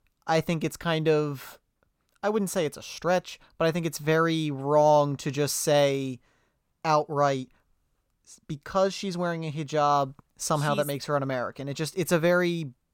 I think it's kind of, I wouldn't say it's a stretch, but I think it's very wrong to just say outright because she's wearing a hijab somehow she's, that makes her an american it just it's a very